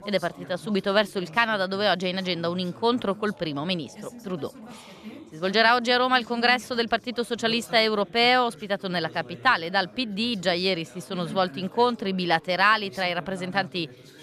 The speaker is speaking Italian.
ed è partita subito verso il Canada, dove oggi è in agenda un incontro col primo ministro Trudeau. Si svolgerà oggi a Roma il congresso del Partito Socialista Europeo, ospitato nella capitale dal PD. Già ieri si sono svolti incontri bilaterali tra i rappresentanti